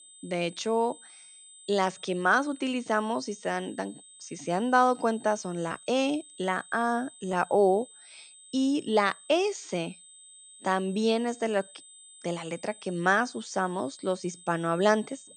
De hecho, las que más utilizamos, si se han, si se han dado cuenta, son la E, la A, la O y la S. También es de la, de la letra que más usamos los hispanohablantes